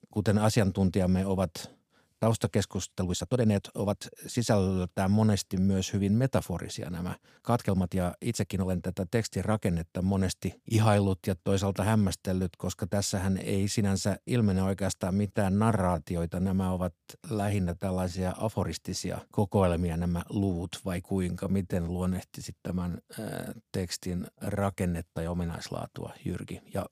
kuten asiantuntijamme ovat, Taustakeskusteluissa todenneet ovat sisällöltään monesti myös hyvin metaforisia nämä katkelmat. Ja itsekin olen tätä tekstin rakennetta monesti ihaillut ja toisaalta hämmästellyt, koska tässähän ei sinänsä ilmene oikeastaan mitään narraatioita. Nämä ovat lähinnä tällaisia aforistisia kokoelmia, nämä luvut vai kuinka miten luonnehtisit tämän ä, tekstin rakennetta ja ominaislaatua, Jyrki. Ja